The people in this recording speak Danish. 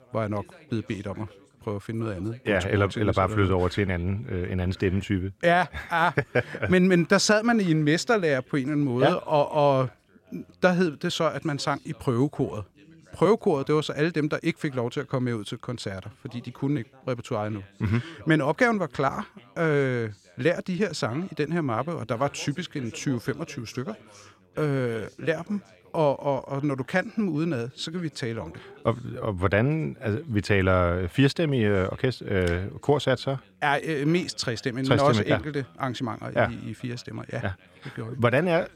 var jeg nok blevet bedt om at prøve at finde noget andet. Ja, Uten, eller, ting, eller bare flytte over til en anden øh, en anden stemmetype. Ja. Ah, men, men der sad man i en mesterlærer på en eller anden måde ja. og, og der hed det så at man sang i prøvekoret. Prøvekoret, det var så alle dem, der ikke fik lov til at komme med ud til koncerter, fordi de kunne ikke repertoire endnu. Mm-hmm. Men opgaven var klar. Øh, lær de her sange i den her mappe, og der var typisk en 20-25 stykker. Øh, lær dem, og, og, og når du kan dem udenad, så kan vi tale om det. Og, og hvordan altså, vi taler firstemige øh, korsatser? Ja, øh, mest tre men også ja. enkelte arrangementer ja. i, i fire stemmer. Ja, ja. Det vi. Hvordan er